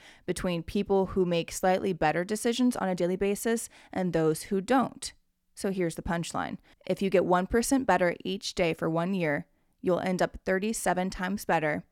between people who make slightly better decisions on a daily basis and those who don't. So here's the punchline If you get 1% better each day for one year, you'll end up 37 times better